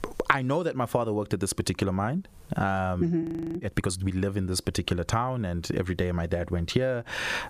I know that my father worked at this particular mine um, mm-hmm. it, because we live in this particular town, and every day my dad went here.